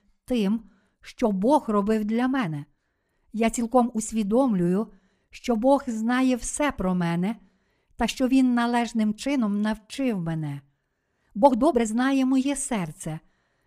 тим, що Бог робив для мене. Я цілком усвідомлюю, що Бог знає все про мене. Та що він належним чином навчив мене. Бог добре знає моє серце,